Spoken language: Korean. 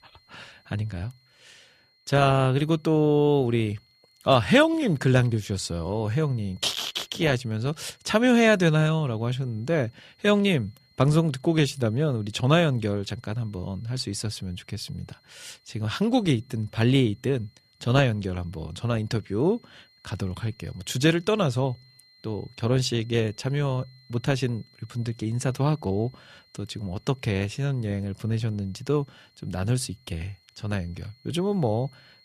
아닌가요? 자 그리고 또 우리. 아, 혜영님 글 남겨주셨어요. 혜영님. 키키키키 하시면서 참여해야 되나요? 라고 하셨는데, 혜영님, 방송 듣고 계시다면 우리 전화 연결 잠깐 한번 할수 있었으면 좋겠습니다. 지금 한국에 있든 발리에 있든 전화 연결 한번, 전화 인터뷰 가도록 할게요. 뭐 주제를 떠나서 또 결혼식에 참여 못하신 분들께 인사도 하고, 또 지금 어떻게 신혼여행을 보내셨는지도 좀 나눌 수 있게 전화 연결. 요즘은 뭐,